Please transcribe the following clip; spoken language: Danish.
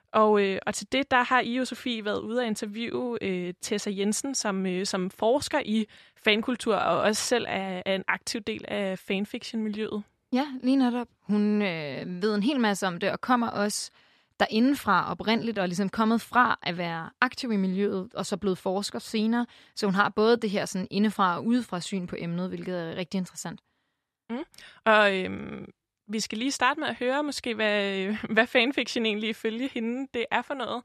Og til det, der har I og Sofie været ude og interviewe Tessa Jensen, som forsker i fankultur og også selv er en aktiv del af fanfiction-miljøet. Ja, lige netop. Hun øh, ved en hel masse om det, og kommer også derindefra oprindeligt, og er ligesom kommet fra at være aktiv i miljøet, og så blevet forsker senere. Så hun har både det her sådan indefra og udefra syn på emnet, hvilket er rigtig interessant. Mm. Og øh, vi skal lige starte med at høre, måske hvad, hvad fanfiction egentlig følge hende. Det er for noget.